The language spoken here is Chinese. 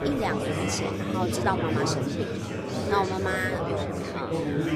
一两年前，然后知道妈妈生病，那我妈妈有嗯